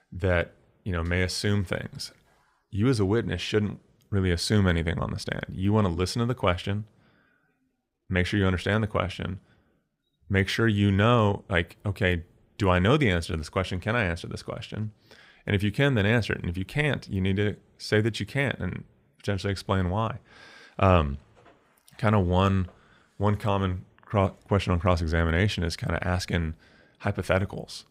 that you know may assume things you as a witness shouldn't really assume anything on the stand you want to listen to the question make sure you understand the question make sure you know like okay do i know the answer to this question can i answer this question and if you can then answer it and if you can't you need to say that you can't and potentially explain why um kind of one one common Question on cross examination is kind of asking hypotheticals